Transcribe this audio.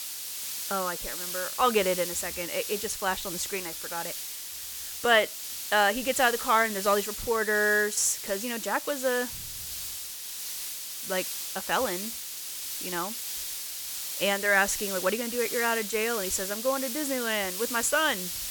Oh, I can't remember. I'll get it in a second. It, it just flashed on the screen. I forgot it. But uh, he gets out of the car and there's all these reporters because you know Jack was a like a felon, you know, and they're asking like, "What are you gonna do? If you're out of jail?" And he says, "I'm going to Disneyland with my son."